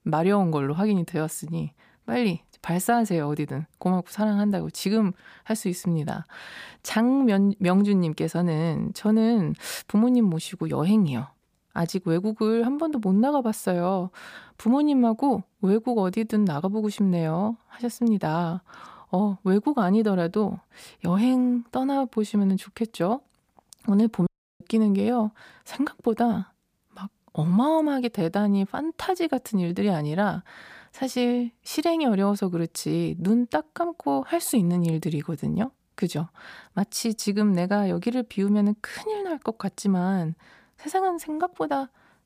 마려운 걸로 확인이 되었으니 빨리 발사하세요 어디든 고맙고 사랑한다고 지금 할수 있습니다. 장명주님께서는 저는 부모님 모시고 여행이요. 아직 외국을 한 번도 못 나가봤어요. 부모님하고 외국 어디든 나가보고 싶네요. 하셨습니다. 어, 외국 아니더라도 여행 떠나보시면 좋겠죠. 오늘 보면서 느끼는 게요. 생각보다 막 어마어마하게 대단히 판타지 같은 일들이 아니라 사실 실행이 어려워서 그렇지 눈딱 감고 할수 있는 일들이거든요. 그죠. 마치 지금 내가 여기를 비우면 큰일 날것 같지만 세상은 생각보다